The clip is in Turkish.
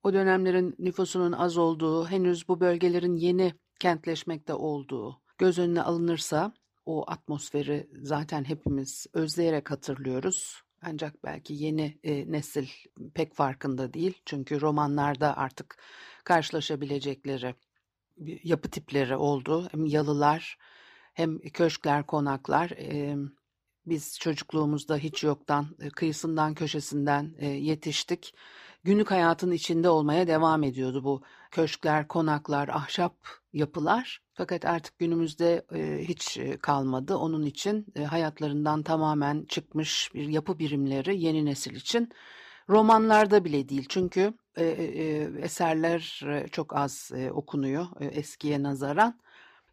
O dönemlerin nüfusunun az olduğu, henüz bu bölgelerin yeni kentleşmekte olduğu göz önüne alınırsa o atmosferi zaten hepimiz özleyerek hatırlıyoruz. Ancak belki yeni nesil pek farkında değil çünkü romanlarda artık karşılaşabilecekleri yapı tipleri oldu. Hem yalılar, hem köşkler, konaklar. Biz çocukluğumuzda hiç yoktan kıyısından köşesinden yetiştik. Günlük hayatın içinde olmaya devam ediyordu bu köşkler, konaklar, ahşap yapılar. Fakat artık günümüzde hiç kalmadı. Onun için hayatlarından tamamen çıkmış bir yapı birimleri yeni nesil için. Romanlarda bile değil çünkü eserler çok az okunuyor eskiye nazaran.